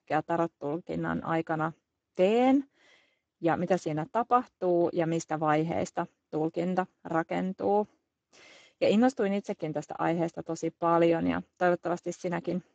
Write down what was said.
tarot tulkinnan aikana teen ja mitä siinä tapahtuu ja mistä vaiheista tulkinta rakentuu. Ja innostuin itsekin tästä aiheesta tosi paljon ja toivottavasti sinäkin